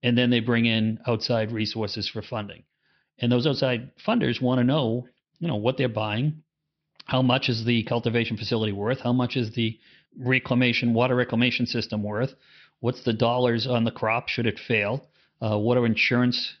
and then they bring in outside resources for funding and those outside funders want to know you know what they're buying how much is the cultivation facility worth? How much is the reclamation water reclamation system worth? What's the dollars on the crop should it fail? Uh, what are insurance